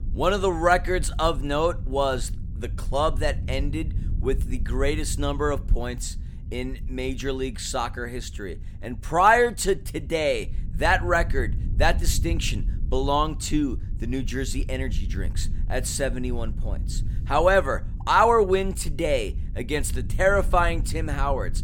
one of the records of note was the club that ended with the greatest number of points in Major League Soccer history. And prior to today, that record, that distinction belonged to the New Jersey Energy Drinks at 71 points. However, our win today against the terrifying Tim Howards